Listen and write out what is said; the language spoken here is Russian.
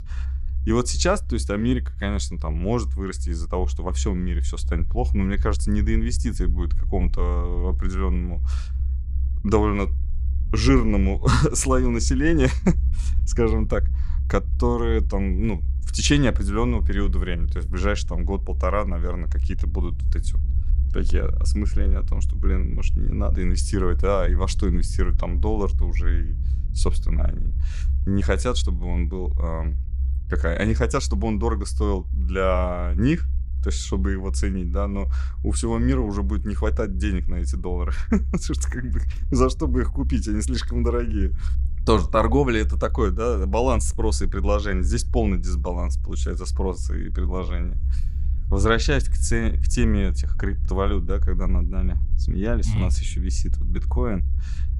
И вот сейчас, то есть Америка, конечно, там может вырасти из-за того, что во всем мире все станет плохо. Но мне кажется, не до инвестиций будет к какому-то определенному довольно жирному слою населения, скажем так, которые там ну в течение определенного периода времени, то есть ближайший там год-полтора, наверное, какие-то будут вот эти вот такие осмысления о том, что, блин, может не надо инвестировать, а и во что инвестировать, там доллар, то уже и собственно они не хотят, чтобы он был э, какая, они хотят, чтобы он дорого стоил для них. То есть, чтобы его ценить, да. Но у всего мира уже будет не хватать денег на эти доллары. как бы, за что бы их купить, они слишком дорогие. Тоже торговля это такой, да, баланс спроса и предложения. Здесь полный дисбаланс, получается, спроса и предложения. Возвращаясь к, ц... к теме этих криптовалют, да, когда над нами смеялись, mm-hmm. у нас еще висит вот биткоин.